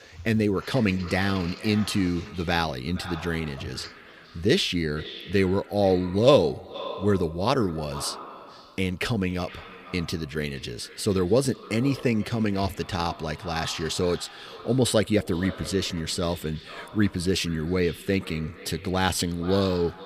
and they were coming down into the valley into the drainages this year they were all low where the water was and coming up into the drainages, so there wasn't anything coming off the top like last year. So it's almost like you have to reposition yourself and reposition your way of thinking to glassing low